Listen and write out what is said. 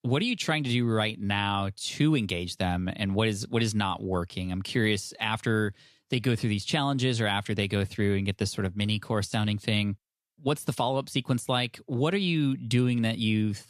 What are you trying to do right now to engage them and what is what is not working? I'm curious after they go through these challenges or after they go through and get this sort of mini course sounding thing, what's the follow-up sequence like? What are you doing that you